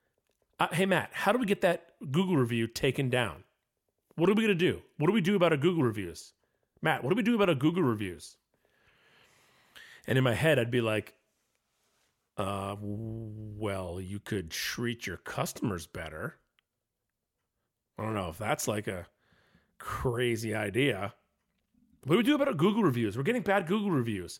Uh, hey, Matt, how do we get that Google review taken down? What are we gonna do? What do we do about our Google reviews? Matt, what do we do about our Google reviews? And in my head, I'd be like, uh, well, you could treat your customers better. I don't know if that's like a crazy idea. What do we do about our Google reviews? We're getting bad Google reviews.